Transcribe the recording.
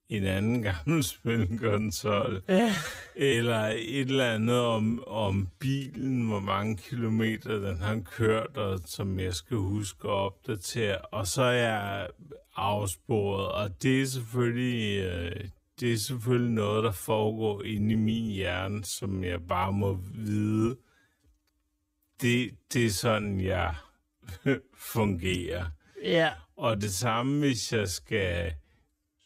en anden gammel spilkonsol, ja. eller et eller andet om, om bilen, hvor mange kilometer den har kørt, og som jeg skal huske at opdatere, og så er jeg afsporet. Og det er, selvfølgelig, det er selvfølgelig noget, der foregår inde i min hjerne, som jeg bare må vide, det, det er sådan, jeg fungerer. Ja. Og det samme, hvis jeg skal